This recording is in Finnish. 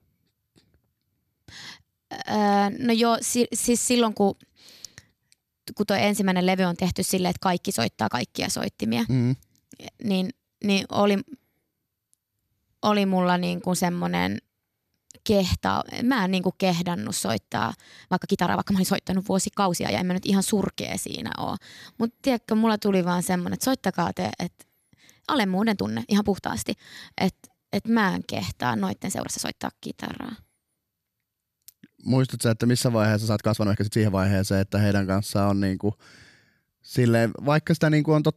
No jo siis silloin kun, kun tuo ensimmäinen levy on tehty silleen, että kaikki soittaa kaikkia soittimia, mm. niin, niin oli, oli mulla niinku semmoinen kehtaa, mä en niinku kehdannut soittaa vaikka kitaraa, vaikka mä olin soittanut vuosikausia ja en mä nyt ihan surkea siinä ole. Mutta tiedätkö, mulla tuli vaan semmoinen, että soittakaa te, että alemmuuden tunne ihan puhtaasti, että, että mä en kehtaa noitten seurassa soittaa kitaraa. Muistut sä, että missä vaiheessa sä oot kasvanut ehkä sit siihen vaiheeseen, että heidän kanssaan on niinku silleen, vaikka sitä niin on